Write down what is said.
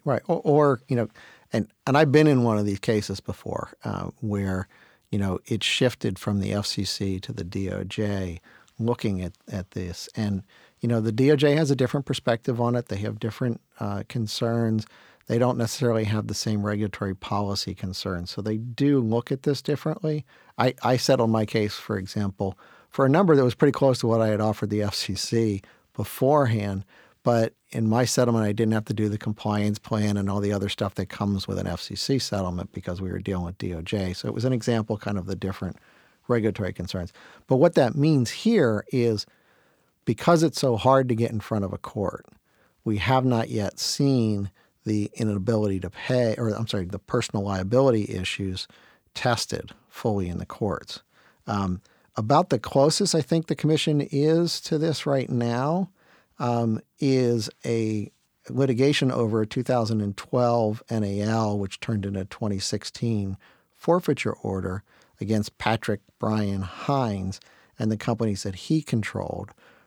right. Or, or you know, and, and I've been in one of these cases before, uh, where you know it shifted from the FCC to the DOJ looking at at this, and you know the DOJ has a different perspective on it. They have different uh, concerns they don't necessarily have the same regulatory policy concerns so they do look at this differently I, I settled my case for example for a number that was pretty close to what i had offered the fcc beforehand but in my settlement i didn't have to do the compliance plan and all the other stuff that comes with an fcc settlement because we were dealing with doj so it was an example kind of the different regulatory concerns but what that means here is because it's so hard to get in front of a court we have not yet seen the inability to pay, or I'm sorry, the personal liability issues tested fully in the courts. Um, about the closest I think the Commission is to this right now um, is a litigation over a 2012 NAL, which turned into a 2016 forfeiture order against Patrick Brian Hines and the companies that he controlled